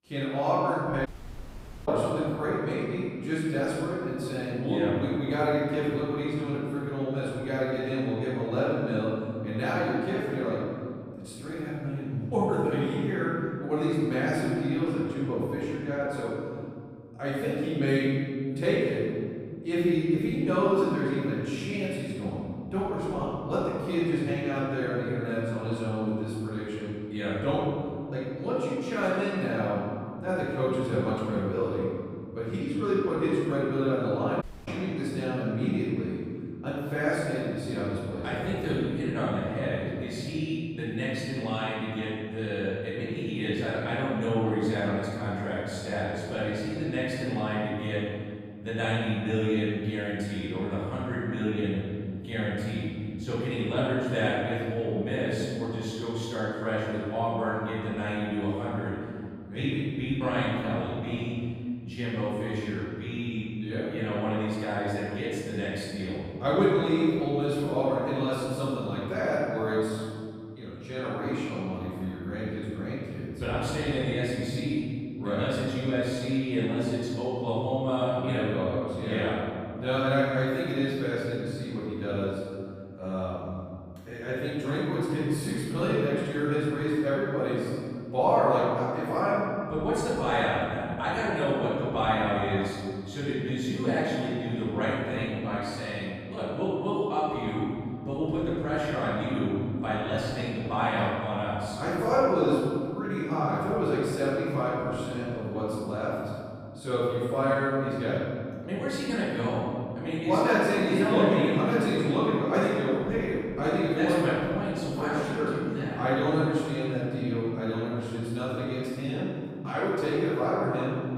Can Auburn pay or something? Great, maybe just desperate and saying, we'll, yeah. "We we got to get Kiffin. Look what he's doing at freaking old Miss. We got to get him. We'll give him eleven mil." And now you're Kiffin. You're like, "That's three and a half million more a year." One of these massive deals, like Jimbo Fisher got. So, I think he may take it if he if he knows that there's even a chance he's going. Don't respond. Let the kid just hang out there and the internet's on his own with this prediction. Yeah. Don't like once you chime in now not that coaches have much credibility but he's really put his credibility on the line by shooting this down immediately i'm fascinated to see how this plays I out i think though you hit it on the head is, is he the next in line to get the and maybe he is I, I don't know where he's at on his contract status but is he the next in line to get the 90 million guaranteed or the 100 million guaranteed so can he leverage that with Ole miss or just go start fresh with auburn get the 90 to 100 Maybe be, be Brian Kelly, be Jimbo Fisher, be yeah, you know one of these guys that gets the next deal. I wouldn't leave Ole Miss for Auburn unless it's something like that where it's you know generational money for your grandkids, grandkids. But I'm staying in the SEC right. unless it's USC, unless it's Oklahoma. The you big know, dogs, yeah. yeah. No, and I, I think it is fascinating to see what he does. Um, I think Drinkwitz getting six million next year has raised everybody's. Bar like if I'm but what's the buyout on that? I got to know what the buyout is. So did Mizzou actually do the right thing by saying, "Look, we'll we'll up you, but we'll put the pressure on you by lessening the buyout on us." I thought it was pretty high. I thought it was like seventy five percent of what's left. So if you fire him, he's got. I mean, where's he gonna go? I mean, well, is, I'm not saying he's you know looking. I mean? to, I'm not saying he's looking to go. I think they overpaid him. I think if you was my point, so why would sure? you do that? I don't understand that deal. I don't understand. It's nothing against him. I would take it if I were him.